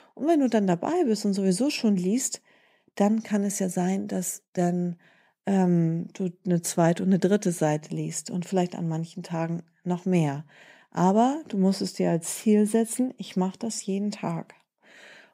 Und wenn du dann dabei bist und sowieso schon liest, dann kann es ja sein, dass dann ähm, du eine zweite und eine dritte Seite liest und vielleicht an manchen Tagen noch mehr. Aber du musst es dir als Ziel setzen, ich mache das jeden Tag.